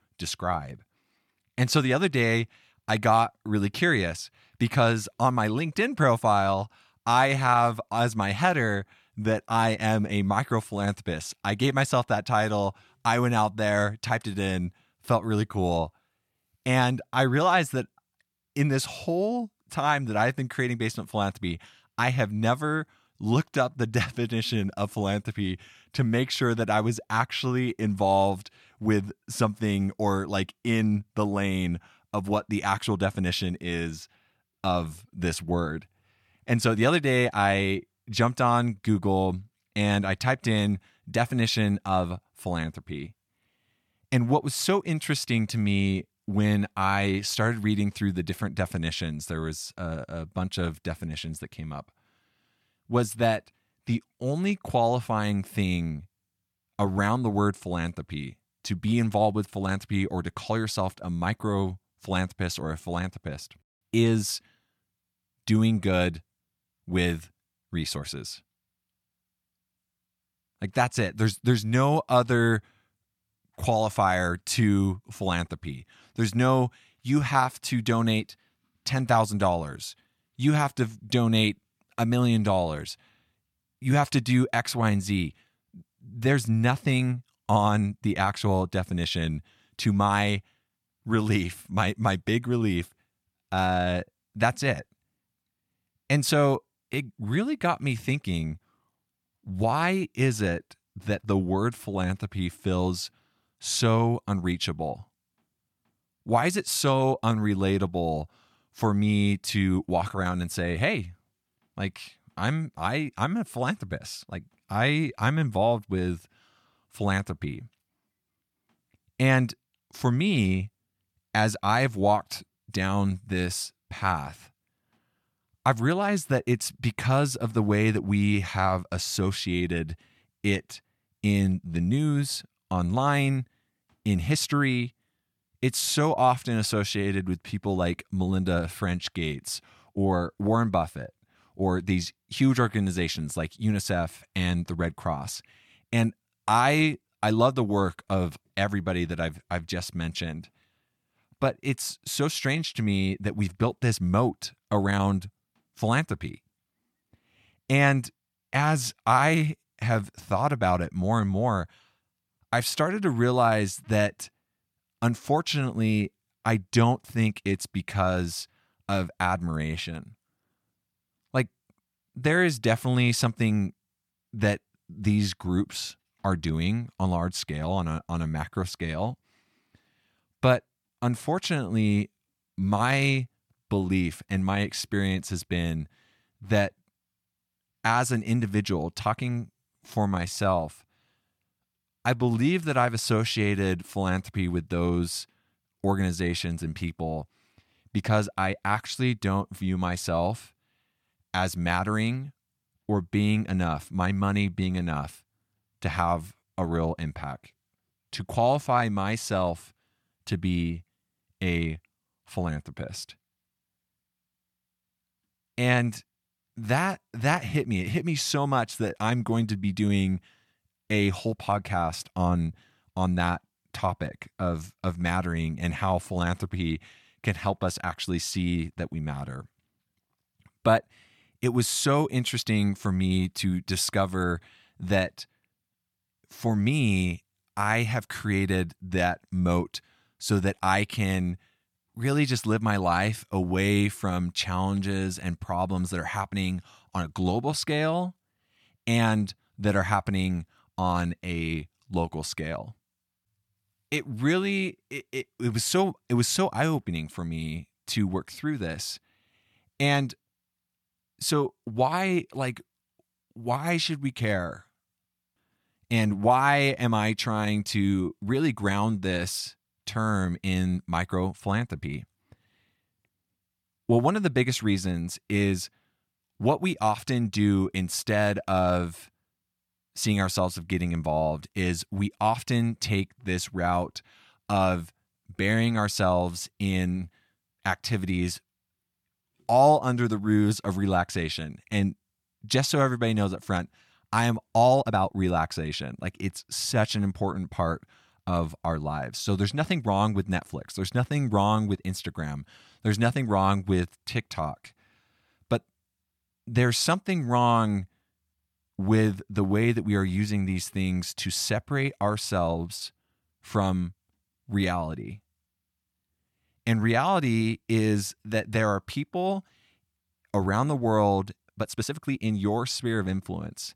describe? And so the other day, I got really curious because on my LinkedIn profile, I have as my header that I am a micro philanthropist. I gave myself that title. I went out there, typed it in, felt really cool. And I realized that in this whole Time that I've been creating basement philanthropy, I have never looked up the definition of philanthropy to make sure that I was actually involved with something or like in the lane of what the actual definition is of this word. And so the other day I jumped on Google and I typed in definition of philanthropy. And what was so interesting to me. When I started reading through the different definitions, there was a, a bunch of definitions that came up. Was that the only qualifying thing around the word philanthropy to be involved with philanthropy or to call yourself a micro philanthropist or a philanthropist is doing good with resources? Like, that's it. There's, there's no other qualifier to philanthropy. There's no, you have to donate $10,000. You have to donate a million dollars. You have to do X, Y, and Z. There's nothing on the actual definition to my relief, my, my big relief. Uh, that's it. And so it really got me thinking why is it that the word philanthropy feels so unreachable? why is it so unrelatable for me to walk around and say hey like i'm I, i'm a philanthropist like i i'm involved with philanthropy and for me as i've walked down this path i've realized that it's because of the way that we have associated it in the news online in history it's so often associated with people like melinda french gates or warren buffett or these huge organizations like unicef and the red cross and i i love the work of everybody that i've i've just mentioned but it's so strange to me that we've built this moat around philanthropy and as i have thought about it more and more i've started to realize that Unfortunately, I don't think it's because of admiration. Like there is definitely something that these groups are doing on large scale on a on a macro scale. But unfortunately, my belief and my experience has been that as an individual talking for myself, I believe that I've associated philanthropy with those organizations and people because I actually don't view myself as mattering or being enough, my money being enough to have a real impact, to qualify myself to be a philanthropist. And that that hit me, it hit me so much that I'm going to be doing A whole podcast on on that topic of, of mattering and how philanthropy can help us actually see that we matter. But it was so interesting for me to discover that for me, I have created that moat so that I can really just live my life away from challenges and problems that are happening on a global scale and that are happening on a local scale it really it, it, it was so it was so eye-opening for me to work through this and so why like why should we care and why am i trying to really ground this term in micro philanthropy well one of the biggest reasons is what we often do instead of Seeing ourselves of getting involved is we often take this route of burying ourselves in activities all under the ruse of relaxation. And just so everybody knows up front, I am all about relaxation. Like it's such an important part of our lives. So there's nothing wrong with Netflix. There's nothing wrong with Instagram. There's nothing wrong with TikTok, but there's something wrong with the way that we are using these things to separate ourselves from reality. And reality is that there are people around the world but specifically in your sphere of influence